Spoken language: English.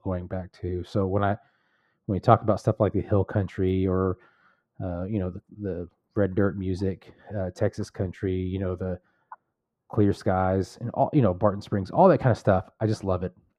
going back to. So when I when we talk about stuff like the Hill Country or uh, you know, the, the red dirt music, uh, Texas country, you know, the clear skies, and all, you know, Barton Springs, all that kind of stuff. I just love it.